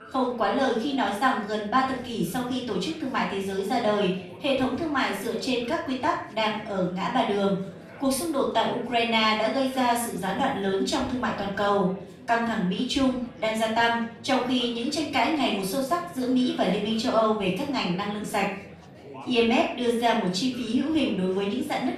không quá lời khi nói rằng gần ba thập kỷ sau khi tổ chức thương mại thế giới ra đời hệ thống thương mại dựa trên các quy tắc đang ở ngã ba đường cuộc xung đột tại ukraine đã gây ra sự gián đoạn lớn trong thương mại toàn cầu căng thẳng mỹ trung đang gia tăng trong khi những tranh cãi ngày một sâu sắc giữa mỹ và liên minh châu âu về các ngành năng lượng sạch imf đưa ra một chi phí hữu hình đối với những dạng